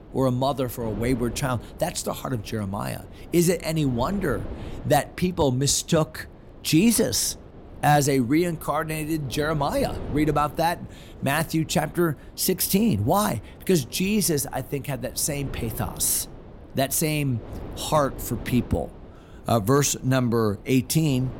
or a mother for a wayward child that's the heart of Jeremiah is it any wonder that people mistook Jesus as a reincarnated Jeremiah read about that Matthew chapter 16 why because Jesus i think had that same pathos that same heart for people uh, verse number 18